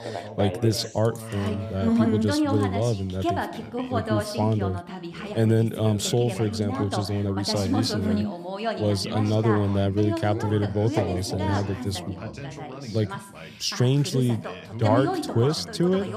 like, this art form that mm-hmm. people just really love and that they've, like, grew fond of. And then, um Soul, for example, which is the one that we saw recently, mm. was another one that really captivated both of us and had, like, this, like, strangely, dark twist to it